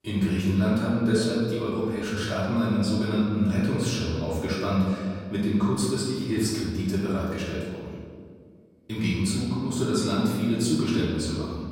In Griechenland haben deshalb die europäischen Staaten einen sogenannten Rettungsschirm aufgespannt, mit dem kurzfristig Hilfskredite bereitgestellt wurden. Im Gegenzug musste das Land viele Zugeständnisse machen.